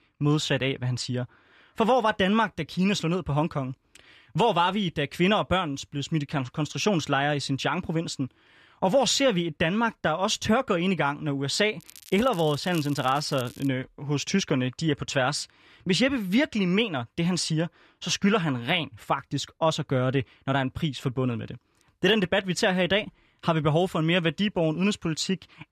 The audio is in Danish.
modsat af, hvad han siger. For hvor var Danmark, da Kina slog ned på Hongkong? Hvor var vi, da kvinder og børn blev smidt i i Xinjiang-provincen? Og hvor ser vi et Danmark, der også tør ind i gang, når USA eller vores handelsinteresser hos tyskerne de er på tværs? Hvis Jeppe virkelig mener det, han siger, så skylder han rent faktisk også at gøre det, når der er en pris forbundet med det. Det er den debat, vi tager her i dag. Har vi behov for en mere værdiborgen udenrigspolitik?